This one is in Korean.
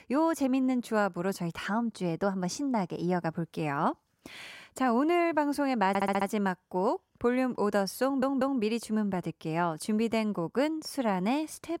요 재밌는 조합으로 저희 다음 주에도 한번 신나게 이어가 볼게요. 자 오늘 방송의 마지막 곡 볼륨 오더송 미리 주문 받을게요. 준비된 곡은 수란의